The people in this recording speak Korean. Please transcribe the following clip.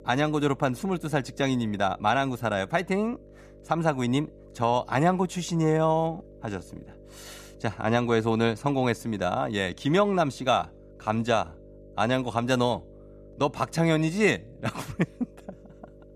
안양고 졸업한 22살 직장인입니다. 만안구 살아요. 파이팅! 3492님, 저 안양고 출신이에요. 하셨습니다. 자, 안양고에서 오늘 성공했습니다. 예, 김영남씨가 감자. 안양고 감자 너, 너 박창현이지? 라고 부릅다